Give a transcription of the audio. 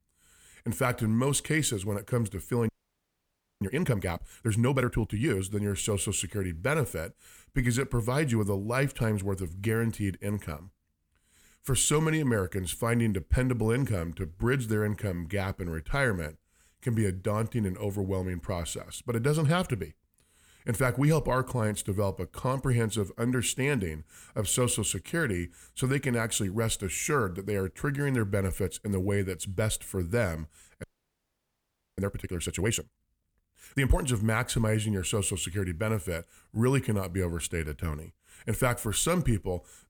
In fact, in most cases, when it comes to filling your income gap, there's no better tool to use than your Social Security benefit because it provides you with a lifetime's worth of guaranteed income. For so many Americans, finding dependable income to bridge their income gap in retirement can be a daunting and overwhelming process, but it doesn't have to be. In fact, we help our clients develop a comprehensive understanding of Social Security so they can actually rest assured that they are triggering their benefits in the way that's best for them and their particular situation. The importance of maximizing your Social Security benefit really cannot be overstated, Tony. In fact, for some people,